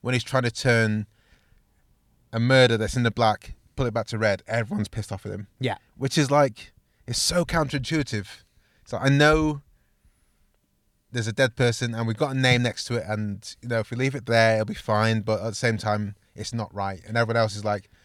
when he's trying to turn a murder that's in the black, pull it back to red. Everyone's pissed off at him. Yeah, which is like, it's so counterintuitive. So like, I know there's a dead person and we've got a name next to it and you know if we leave it there it'll be fine but at the same time it's not right and everyone else is like